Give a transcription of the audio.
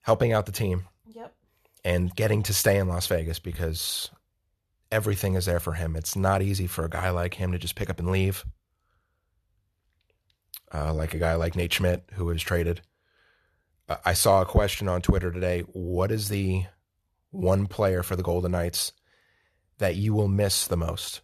helping out the team, yep, and getting to stay in Las Vegas because everything is there for him. It's not easy for a guy like him to just pick up and leave, uh, like a guy like Nate Schmidt who was traded. I saw a question on Twitter today: What is the one player for the Golden Knights that you will miss the most,